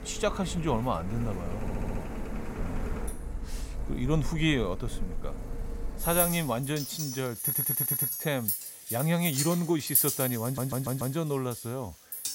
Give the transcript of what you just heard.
시작하신 지 얼마 안 됐나봐요. 네, 그 이런 후기 어떻습니까? 사장님 완전 친절, 득템. 양양에 이런 곳이 있었다니 완전 놀랐어요.